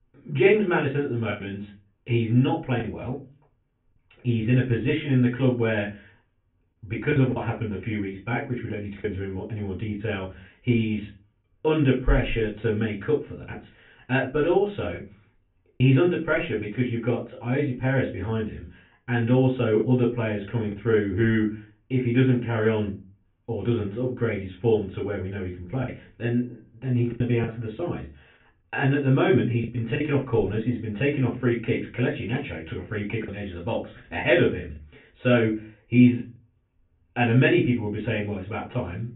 james madison at the moment. he's not playing well. he's in a position in the club where, because of what happened a few weeks back, which we don't need to go into any more, any more detail, he's under pressure to make up for that. Uh, but also, he's under pressure because you've got ayuso perez behind him and also other players coming through who, if he doesn't carry on or doesn't upgrade his form to where we know he can play, then then he's going to be out of the side. And at the moment, he's been taking off corners. He's been taking off free kicks. Callece Nacho took a free kick on the edge of the box ahead of him. So he's, and many people will be saying, well, it's about time.